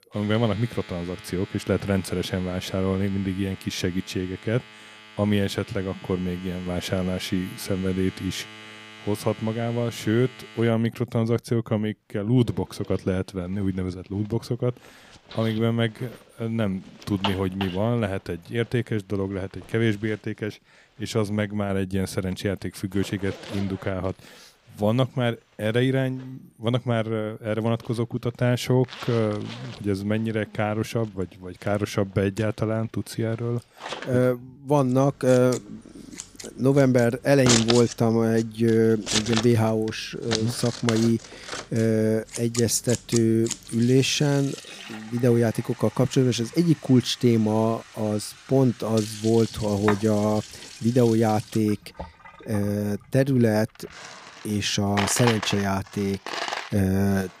uh, amikben vannak mikrotranzakciók, és lehet rendszeresen vásárolni mindig ilyen kis segítségeket, ami esetleg akkor még ilyen vásárlási szenvedét is hozhat magával, sőt, olyan mikrotranszakciók, amikkel lootboxokat lehet venni, úgynevezett lootboxokat, amikben meg nem tudni, hogy mi van, lehet egy értékes dolog, lehet egy kevésbé értékes, és az meg már egy ilyen szerencsejáték függőséget indukálhat. Vannak már erre irány, vannak már erre vonatkozó kutatások, hogy ez mennyire károsabb, vagy, vagy károsabb be egyáltalán, tudsz erről? Vannak. November elején voltam egy, egy ilyen WHO-s uh-huh. szakmai egyeztető ülésen, videójátékokkal kapcsolatban, és az egyik kulcs téma az pont az volt, hogy a videójáték terület és a szerencsejáték